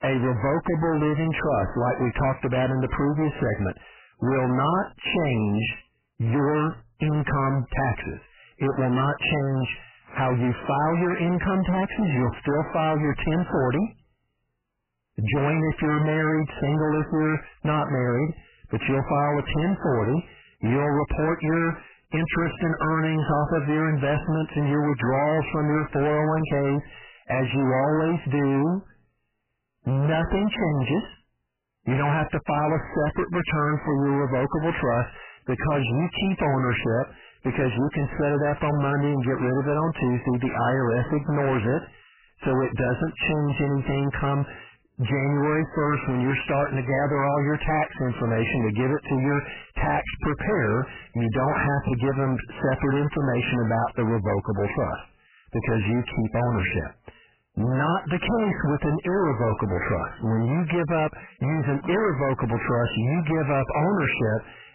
a revocable living trust, like we talked about in the previous segment, Will not change your income taxes. It will not change how you file your income taxes. You'll still file your 1040. Join if you're married, single if you're not married, but you'll file a 1040. You'll report your interest and earnings off of your investments and your withdrawals from your 401ks as you always do. Nothing changes. You don't have to file a separate return for your revocable trust because you keep ownership because you can set it up on Monday and get rid of it on Tuesday. The IRS ignores it. So it doesn't change anything come January 1st when you're starting to gather all your tax information to give it to your tax preparer. You don't have to give them separate information about the revocable trust because you keep ownership. Not the case with an irrevocable trust. When you give up, use an irrevocable trust, you give up ownership,